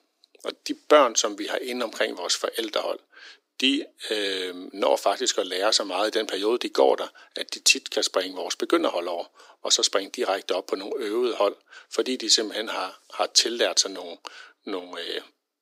Og de børn, som vi har ind omkring vores forældrehold. De øh, når faktisk at lære så meget i den periode, de går der, at de tit kan springe vores begynderhold over, og så springe direkte op på nogle øvede hold, fordi de simpelthen har, har tillært sig nogle nogle,